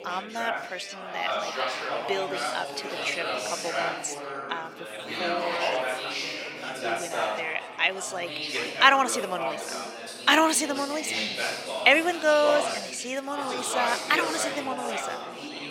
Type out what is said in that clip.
I'm that person that, like, building up to the trip a couple months uh, before we went out there, I was like, I don't want to see the Mona Lisa. I don't want to see the Mona Lisa. Everyone goes and they see the Mona Lisa. I don't want to see the Mona Lisa.